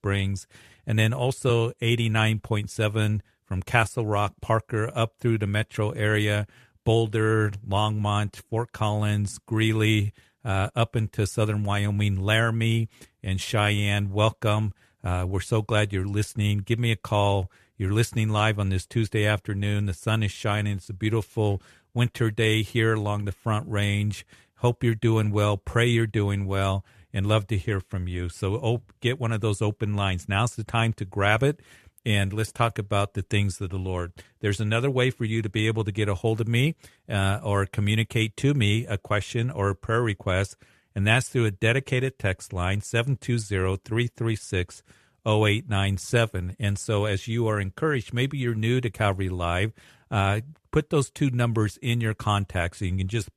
And then also 89.7 from Castle Rock, Parker up through the metro area, Boulder, Longmont, Fort Collins, Greeley, uh, up into southern Wyoming, Laramie, and Cheyenne. Welcome. Uh, we're so glad you're listening. Give me a call you're listening live on this tuesday afternoon the sun is shining it's a beautiful winter day here along the front range hope you're doing well pray you're doing well and love to hear from you so get one of those open lines now's the time to grab it and let's talk about the things of the lord there's another way for you to be able to get a hold of me uh, or communicate to me a question or a prayer request and that's through a dedicated text line 720336 0897. And so, as you are encouraged, maybe you're new to Calvary Live. Uh, put those two numbers in your contacts. So you can just